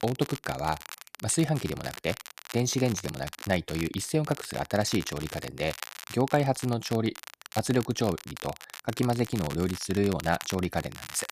オートクッカーは、まあ、炊飯器でもなくて電子レンジでもないという一線を画す新しい調理家電で、業界初の調理、圧力調理とかき混ぜ機能を両立するような調理家電なんです